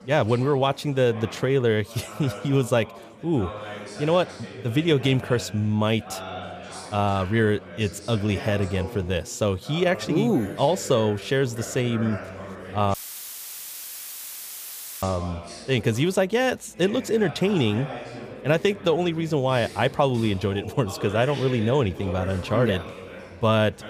yeah, when we were watching the the trailer, he, he was like, "Ooh, you know what? The video game curse might uh, rear its ugly head again for this." So he actually Ooh. also shares the same um, thing because he was like, "Yeah, it's, it looks entertaining." And I think the only reason why I probably enjoyed it more is because I don't really know anything about Uncharted, yeah. but